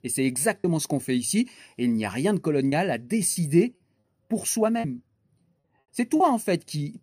Et c'est exactement ce qu'on fait ici. Il n'y a rien de colonial à décider pour soi-même. C'est toi, en fait, qui